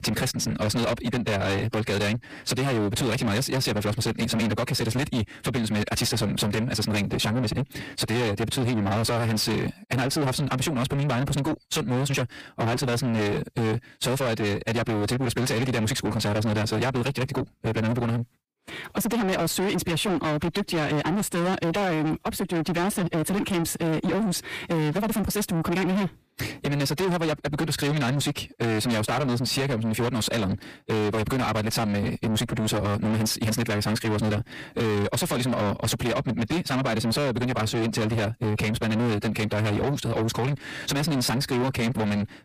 Tim Christensen og sådan noget op i den der øh, boldgade der, ikke? Så det har jo betydet rigtig meget. Jeg, jeg ser i hvert fald også mig selv en, som en, der godt kan sættes lidt i forbindelse med artister som, som dem. Altså sådan rent øh, genremæssigt, ikke? Så det, øh, det har betydet helt vildt meget. Og så har hans... Øh, han har altid haft sådan ambitioner også på mine vegne, på sådan en god, sund måde, synes jeg. Og har altid været sådan øh, øh, sørget for, at øh, at jeg blev tilbudt at spille til alle de der musikskolekoncerter og sådan noget der. Så jeg er blevet rigtig, rigtig god, øh, blandt andet på grund af ham. Og så det her med at søge inspiration og blive dygtigere øh, andre steder. Øh, der øh, opsøgte du jo diverse øh, talentcamps øh, i Aarhus. Øh, hvad var det for en proces, du kom i gang med her? Jamen altså, det er jo her, hvor jeg er begyndt at skrive min egen musik, øh, som jeg jo starter med sådan cirka sådan i 14 års alderen, øh, hvor jeg begynder at arbejde lidt sammen med en musikproducer og nogle af hans, i hans netværk af sangskrivere og sådan noget der. Øh, og så for ligesom at, at supplere op med, med det samarbejde, så begyndte jeg bare at søge ind til alle de her øh, camps, blandt andet øh, den camp, der er her i Aarhus, der hedder Aarhus Calling, som er sådan en camp, hvor man